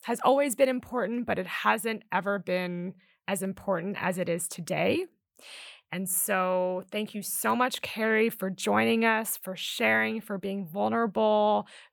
has always been important but it hasn't ever been as important as it is today and so thank you so much carrie for joining us for sharing for being vulnerable